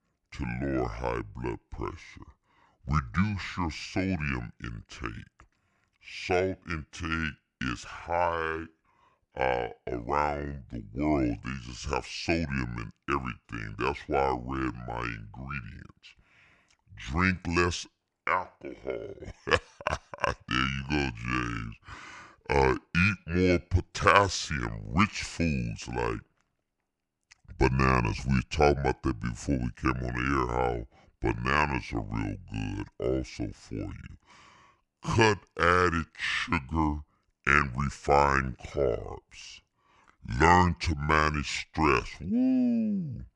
to lower high blood pressure reduce your sodium intake salt intake is high uh, around the world they just have sodium in everything that's why i read my ingredients drink less alcohol there you go james uh, eat more potassium rich foods like bananas we talked about that before we came on the air how bananas are real good also for you cut added sugar and refined carbs learn to manage stress Woo!